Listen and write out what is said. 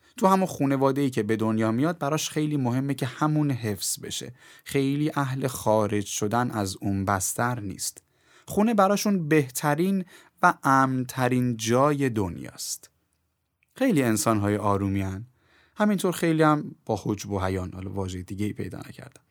تو همون خونواده ای که به دنیا میاد براش خیلی مهمه که همون حفظ بشه خیلی اهل خارج شدن از اون بستر نیست خونه براشون بهترین و امنترین جای دنیاست خیلی انسان های آرومی هن. همینطور خیلی هم با حجب و حیان حالا واجه دیگه پیدا نکردم